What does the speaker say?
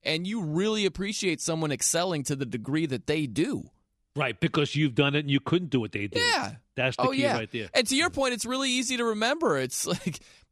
and you really appreciate someone excelling to the degree that they do. Right, because you've done it and you couldn't do what they did. Yeah. That's the oh, key yeah. right there. And to your point, it's really easy to remember. It's like,